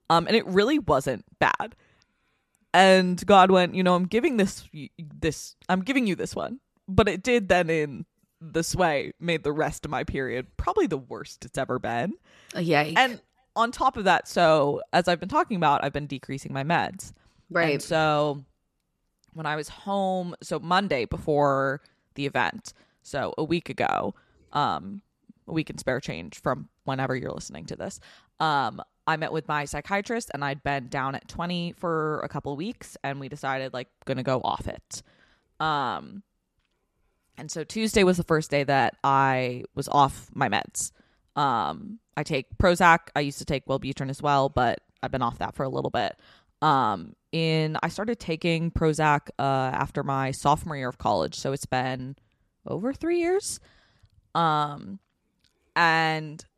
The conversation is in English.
Um And it really wasn't bad. And God went, You know, I'm giving this, this, I'm giving you this one. But it did then in this way, made the rest of my period probably the worst it's ever been. Oh, and on top of that, so as I've been talking about, I've been decreasing my meds. Right. So, when I was home, so Monday before the event. So, a week ago, um a week in spare change from whenever you're listening to this, um I met with my psychiatrist and I'd been down at 20 for a couple of weeks and we decided like going to go off it. Um and so Tuesday was the first day that I was off my meds. Um I take Prozac. I used to take Wellbutrin as well, but I've been off that for a little bit. Um in, i started taking prozac uh, after my sophomore year of college so it's been over three years um, and